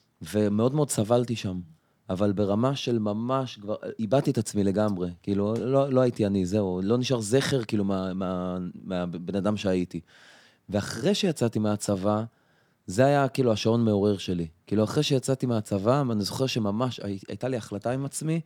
ומאוד מאוד סבלתי שם. אבל ברמה של ממש, כבר איבדתי את עצמי לגמרי. כאילו, לא, לא הייתי אני, זהו, לא נשאר זכר, כאילו, מהבן מה, מה אדם שהייתי. ואחרי שיצאתי מהצבא, זה היה כאילו השעון מעורר שלי. כאילו, אחרי שיצאתי מהצבא, אני זוכר שממש הי, הייתה לי החלטה עם עצמי,